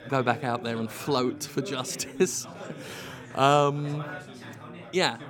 go back out there and float for justice. um, yeah,